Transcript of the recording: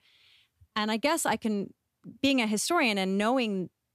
and i guess i can being a historian and knowing